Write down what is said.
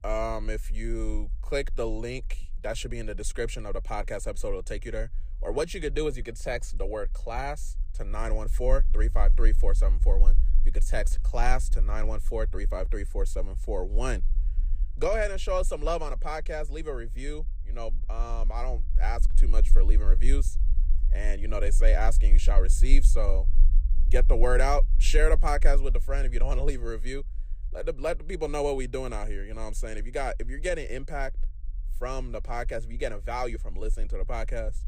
um if you click the link that should be in the description of the podcast episode it'll take you there or what you could do is you could text the word class to 914-353-4741. You can text class to 914-353-4741. Go ahead and show us some love on the podcast. Leave a review. You know, um, I don't ask too much for leaving reviews. And you know, they say asking you shall receive. So get the word out. Share the podcast with a friend if you don't want to leave a review. Let the let the people know what we're doing out here. You know what I'm saying? If you got if you're getting impact from the podcast, if you're getting a value from listening to the podcast,